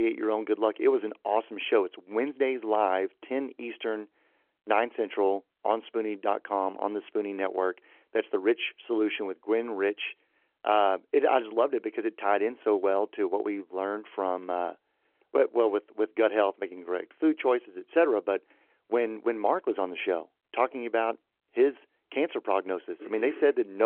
your own good luck it was an awesome show it's wednesday's live 10 eastern 9 central on Spoonie.com, on the Spoonie network that's the rich solution with Gwen rich uh, it, i just loved it because it tied in so well to what we've learned from uh, well with with gut health making correct food choices etc but when when mark was on the show talking about his cancer prognosis. I mean, they said that